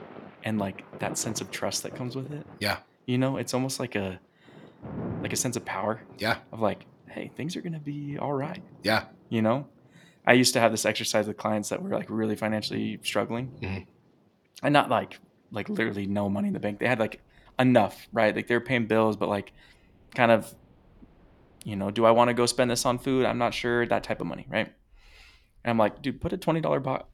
and like that sense of trust that comes with it, yeah, you know it's almost like a like a sense of power yeah of like hey, things are gonna be all right, yeah, you know. I used to have this exercise with clients that were like really financially struggling. Mm-hmm. And not like like literally no money in the bank. They had like enough, right? Like they're paying bills but like kind of you know, do I want to go spend this on food? I'm not sure that type of money, right? And I'm like, "Dude, put a